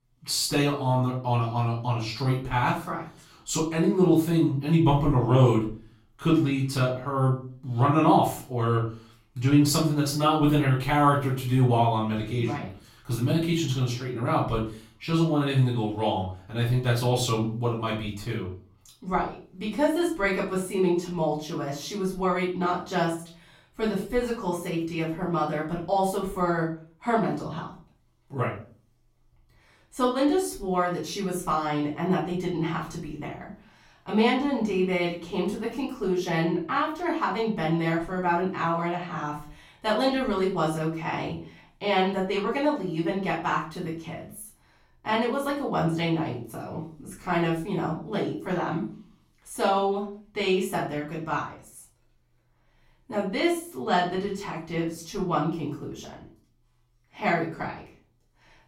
stay on the on a on a on a straight path correct so any little thing any bump in the road could lead to her running off or doing something that's not within her character to do while on medication because right. the medication's going to straighten her out but she doesn't want anything to go wrong and i think that's also what it might be too right because this breakup was seeming tumultuous she was worried not just for the physical safety of her mother, but also for her mental health. Right. So Linda swore that she was fine and that they didn't have to be there. Amanda and David came to the conclusion after having been there for about an hour and a half that Linda really was okay and that they were going to leave and get back to the kids. And it was like a Wednesday night, so it was kind of, you know, late for them. So they said their goodbyes. Now this led the detectives to one conclusion. Harry Craig.